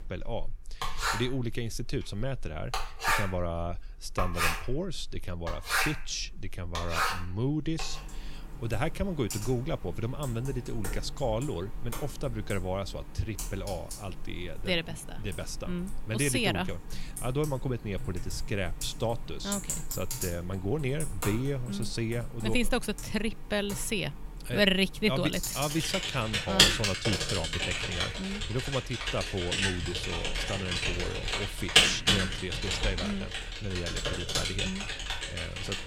A. Och det är olika institut som mäter det här. Det kan vara Standard poors, det kan vara fitch, det kan vara moodys. Och det här kan man gå ut och googla på för de använder lite olika skalor. Men ofta brukar det vara så att trippel A alltid är, den, det är det bästa. Det är bästa. Mm. Men och det är lite C olika. då? Ja, då har man kommit ner på lite skräpstatus. Okay. Så att eh, man går ner, B och mm. så C. Och då... Men finns det också trippel C? Det är riktigt dåligt. Ja, vi, ja, vissa kan ha ja. sådana typer av beteckningar. Mm. Men då får man titta på Moody's och Standard på och Fitch. Mm. Det är de tre största i världen mm. när det gäller kreditvärdighet. Mm. Så att